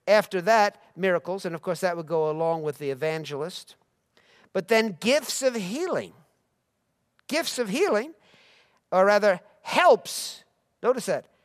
after that, miracles, and of course, that would go along with the evangelist. But then gifts of healing, gifts of healing, or rather, helps. Notice that,